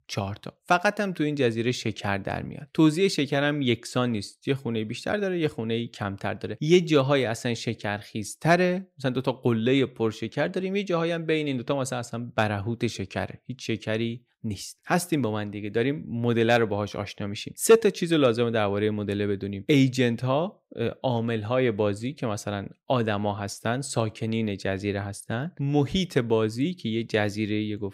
چهار تا فقط هم تو این جزیره شکر در میاد توزیع شکر هم یکسان نیست یه خونه, یه خونه بیشتر داره یه خونه کمتر داره یه جاهای اصلا شکر خیزتره مثلا دو تا قله پر شکر داریم یه جاهای هم بین دو تا مثلا اصلا برهوت شکره هیچ شکری نیست هستیم با من دیگه داریم مدل رو باهاش آشنا میشیم سه تا چیز لازم درباره مدل بدونیم ایجنت ها عامل های بازی که مثلا آدما هستن ساکنین جزیره هستن محیط بازی که یه جزیره یه